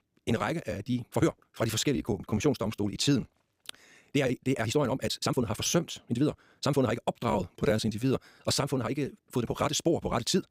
en række af de forhør fra de forskellige kommissionsdomstole i tiden. Det er, det er historien om, at samfundet har forsømt individer. Samfundet har ikke opdraget på deres individer, og samfundet har ikke fået dem på rette spor på rette tid